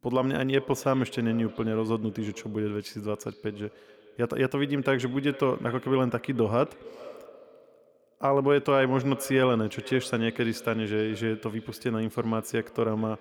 podľa mňa ani Apple sám ešte není úplne rozhodnutý, že čo bude 2025. Že ja, to, ja to vidím tak, že bude to ako keby len taký dohad. Alebo je to aj možno cieľené, čo tiež sa niekedy stane, že, že je to vypustená informácia, ktorá má